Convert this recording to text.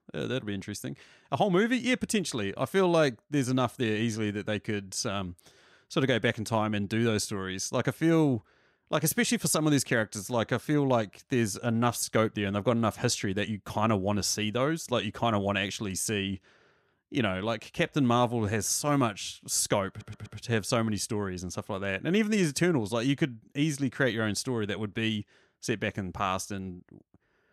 that'd be interesting a whole movie yeah potentially i feel like there's enough there easily that they could um sort of go back in time and do those stories like i feel like especially for some of these characters, like I feel like there's enough scope there, and they've got enough history that you kind of want to see those. Like you kind of want to actually see, you know, like Captain Marvel has so much scope to have so many stories and stuff like that. And even these Eternals, like you could easily create your own story that would be set back in the past, and